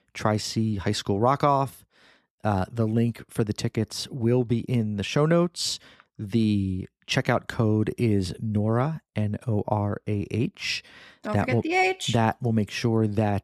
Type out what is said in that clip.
Tri C High School Rock Off. Uh, the link for the tickets will be in the show notes the checkout code is nora n o r a h that will make sure